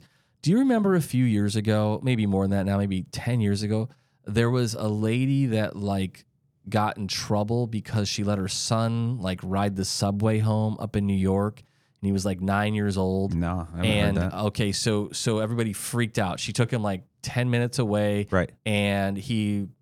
Do you remember a few years ago, maybe more than that now, maybe ten years ago, there was a lady that like got in trouble because she let her son like ride the subway home up in New York and he was like nine years old No, I and heard that. okay, so so everybody freaked out. She took him like ten minutes away, right and he